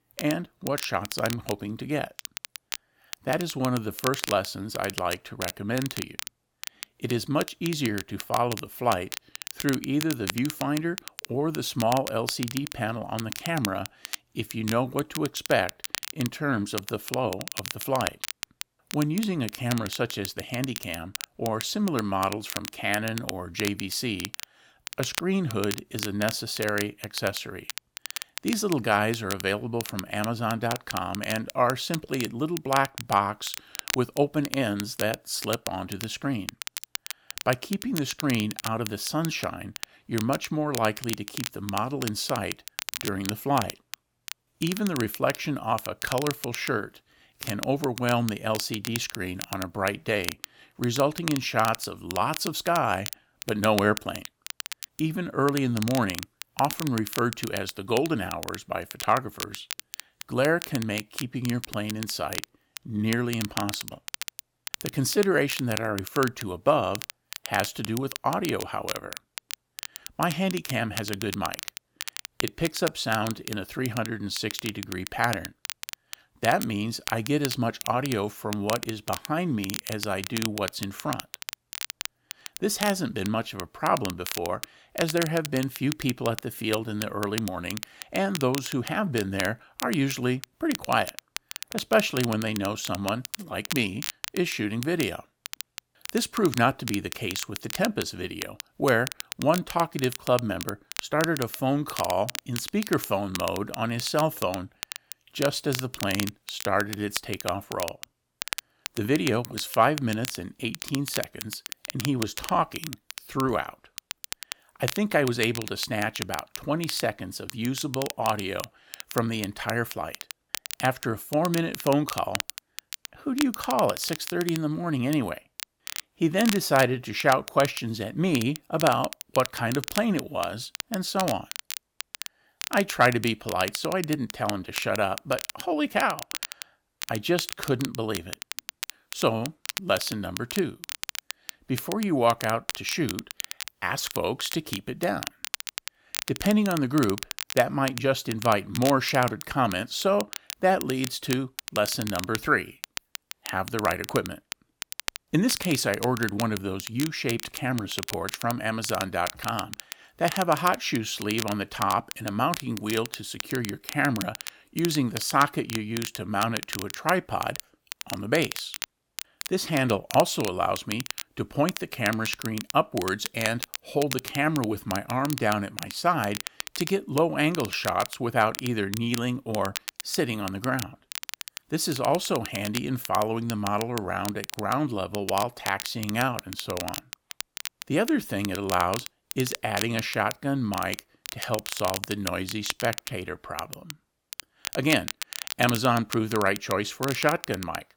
and what shots I'm hoping to get. That is one of the first lessons I'd like to recommend to you. It is much easier to follow the flight through either the viewfinder or the small LCD panel on the camera if you know what to expect in terms of the flow of the flight. When using a camera such as the Handycam or similar models from Canon or JVC, a screen hood is a necessary accessory. These little guys are available from amazon.com and are simply a little black box with open ends that slip onto the screen. By keeping the screen out of the sunshine, you're much more likely to keep the model in sight during the flight. Even the reflection off a colorful shirt can overwhelm the LCD screen on a bright day, resulting in shots of lots of sky but no airplane. Even early in the morning, often referred to as the golden hours by photographers, glare can make keeping your plane in sight nearly impossible. The consideration that I referred to above. Has to do with audio, however. My HandyCam has a good mic. It picks up sound in a 360 degree pattern. That means I get as much audio from what is behind me as I do what's in front. This hasn't been much of a problem before, as there have been few people at the field in the early morning, and those who have been there are usually pretty quiet, especially when they know someone, like me, is shooting video. This proved not to be the case with the Tempest video, where one talkative club member started a phone call in speakerphone mode on his cell phone just as the plane started its takeoff roll. The video was 5 minutes and 18 seconds and he was talking throughout. I think I was able to snatch about 20 seconds of usable audio from the entire flight. After a four-minute phone call, who do you call at 6:30 in the morning anyway? He then decided to shout questions at me about what kind of plane it was, and so on. I tried to be polite so I didn't tell him to shut up, but holy cow, I just couldn't believe it. So, lesson number two: before you walk out to shoot, ask folks to keep it down. Depending on the group, that might just invite more shouted comments, so that leads to lesson number three: have the right equipment. In this case, I ordered one of those U shaped camera supports from Amazon.com that have a hot shoe sleeve on the top and a mounting wheel to secure your camera using the socket you use to mount it to a tripod on the base. This handle also allows me to point the camera screen upwards and hold the camera with my arm down at my side to get low angle shots without either kneeling or sitting on the ground. This is also handy in following the model around at ground level while taxiing out and so on. The other thing it allows is adding a shotgun mic to help solve the noisy spectator problem. Again, Amazon proved the right choice for a shotgun mic.